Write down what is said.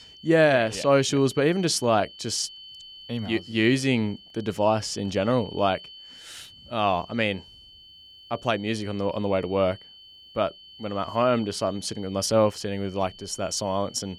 yeah, yeah socials but even just like just u- using the device in general like oh i mean i play music on the on the way to work when I'm at home, just like, I'm sitting with myself, sitting with like, just that silence and